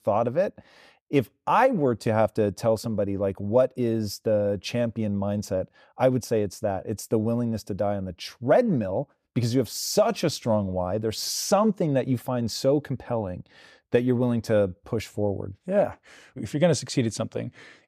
thought of it. If I were to have to tell somebody, like, what is the champion mindset, I would say it's that. It's the willingness to die on the treadmill because you have such a strong why. There's something that you find so compelling that you're willing to push forward. Yeah. If you're going to succeed at something,